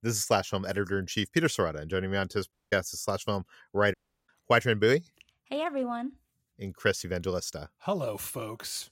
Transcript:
This is Slash Film Editor in Chief Peter Serrata. And joining me on today's podcast is Slash Film Writers, Quietran Bowie. Hey, everyone. And Chris Evangelista. Hello, folks.